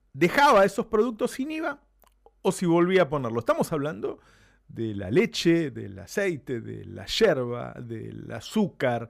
dejaba esos productos sin IVA o si volvía a ponerlo. Estamos hablando de la leche, del aceite, de la yerba, del azúcar,